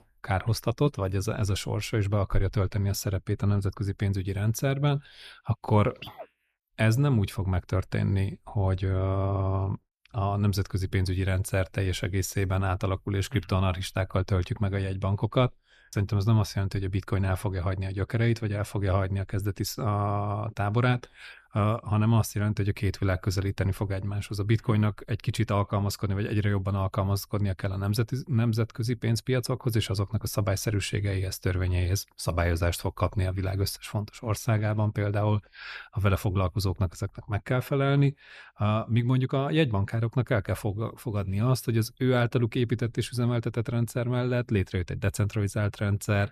kárhoztatott, vagy ez a, ez a sorsa is be akarja tölteni a szerepét a nemzetközi pénzügyi rendszerben, akkor ez nem úgy fog megtörténni, hogy a nemzetközi pénzügyi rendszer teljes egészében átalakul, és kriptoanaristákkal töltjük meg a jegybankokat. Szerintem ez nem azt jelenti, hogy a bitcoin el fogja hagyni a gyökereit, vagy el fogja hagyni a kezdeti táborát, Uh, hanem azt jelenti, hogy a két világ közelíteni fog egymáshoz. A bitcoinnak egy kicsit alkalmazkodni, vagy egyre jobban alkalmazkodnia kell a nemzetiz- nemzetközi pénzpiacokhoz, és azoknak a szabályszerűségeihez, törvényeihez szabályozást fog kapni a világ összes fontos országában, például a vele foglalkozóknak ezeknek meg kell felelni, uh, míg mondjuk a jegybankároknak el kell fogadni azt, hogy az ő általuk épített és üzemeltetett rendszer mellett létrejött egy decentralizált rendszer,